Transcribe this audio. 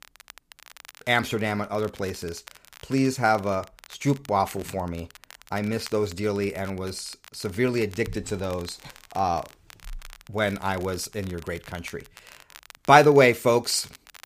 amsterdam and other places please have a stroopwafel for me i miss those dearly and was severely addicted to those uh, when I was in your great country. By the way, folks,